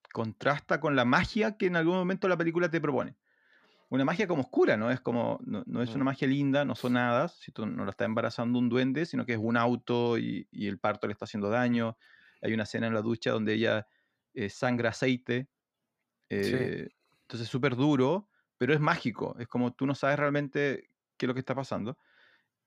contrasta con la magia que en algún momento la película te propone una magia como oscura, ¿no? Es como, No, no es una magia linda, no son nada. Si tú no la está embarazando un duende, sino que es un auto y, y el parto le está haciendo daño. Hay una escena en la ducha donde ella eh, sangra aceite. Eh, sí. Entonces es súper duro, pero es mágico. Es como tú no sabes realmente qué es lo que está pasando.